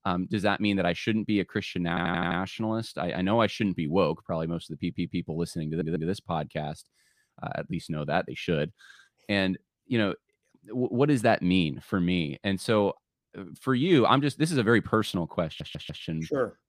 Um, does that mean that I shouldn't be a Christian nationalist? I, I know I shouldn't be woke. Probably most of the people listening to this podcast uh, at least know that they should. And you know, w- what does that mean for me? And so uh, for you, I'm just this is a very personal question, sure.